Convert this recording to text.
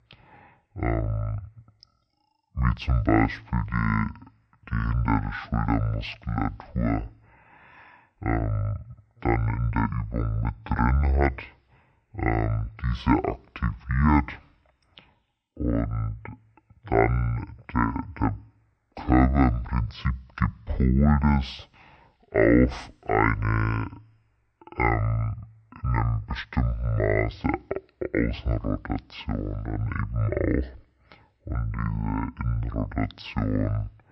ähm, wie zum Beispiel die die hintere Schultermuskulatur, ähm, dann in der Übung mit drin hat, ähm, diese aktiviert und dann der, der Körper im Prinzip gepolt ist auf eine ähm, in einem bestimmten Maße Außenrotation dann eben auch und diese Innenrotation